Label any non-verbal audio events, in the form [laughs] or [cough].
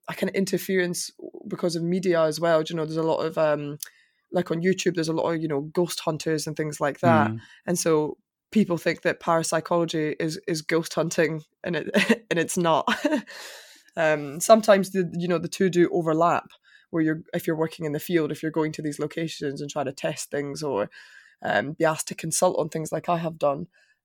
a kind of interference because of media as well. Do you know, there's a lot of, um like on YouTube, there's a lot of you know ghost hunters and things like that. Mm. And so people think that parapsychology is is ghost hunting, and it [laughs] and it's not. [laughs] um Sometimes the you know the two do overlap, where you're if you're working in the field, if you're going to these locations and try to test things or um, be asked to consult on things like I have done.